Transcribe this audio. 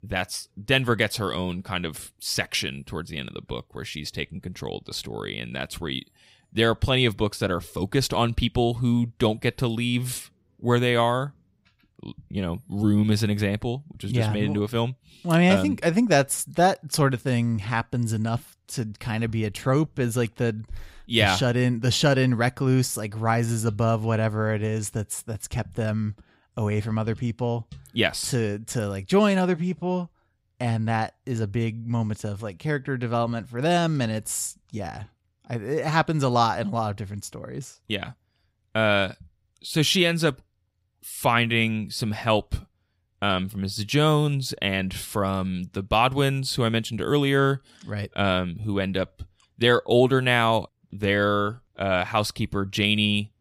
that's Denver gets her own kind of section towards the end of the book where she's taking control of the story, and that's where you, there are plenty of books that are focused on people who don't get to leave where they are. You know, Room is an example, which is just yeah. made well, into a film. Well, I mean, I um, think I think that's that sort of thing happens enough to kind of be a trope. Is like the yeah the shut in the shut in recluse like rises above whatever it is that's that's kept them away from other people yes to to like join other people and that is a big moment of like character development for them and it's yeah I, it happens a lot in a lot of different stories yeah uh so she ends up finding some help um, from Mrs. Jones and from the Bodwins who I mentioned earlier right um who end up they're older now their uh housekeeper Janie